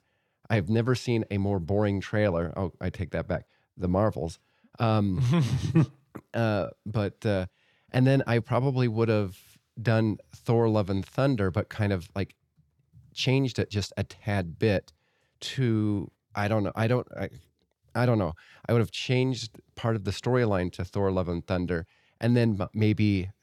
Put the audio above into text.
I've never seen a more boring trailer. oh, I take that back, the Marvels. Um, uh, but uh, and then I probably would have done Thor Love and Thunder, but kind of like changed it just a tad bit to I don't know I don't I, I don't know. I would have changed part of the storyline to Thor Love and Thunder. And then maybe